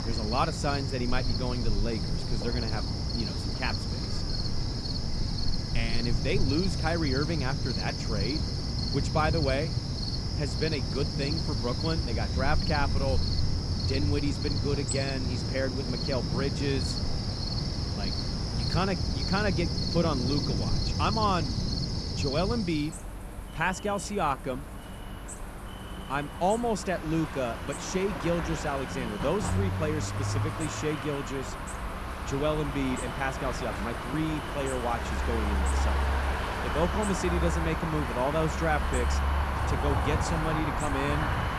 There's a lot of signs that he might be going to the Lakers because they're going to have, you know, some cap space. And if they lose Kyrie Irving after that trade, which by the way, has been a good thing for Brooklyn. They got draft capital. Dinwiddie's been good again. He's paired with Mikael Bridges. Like, you kind of you kind of get put on Luka Watch. I'm on Joel Embiid. Pascal Siakam, I'm almost at Luca, but Shea Gildress Alexander, those three players specifically, Shea Gildress, Joel Embiid, and Pascal Siakam, my three player watches going into the summer. If Oklahoma City doesn't make a move with all those draft picks to go get somebody to come in